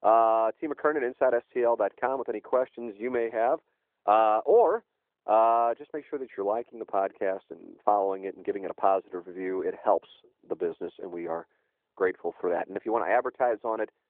uh, team of Kernan inside STL.com with any questions you may have, uh, or uh, just make sure that you're liking the podcast and following it and giving it a positive review. It helps the business, and we are grateful for that. And if you want to advertise on it,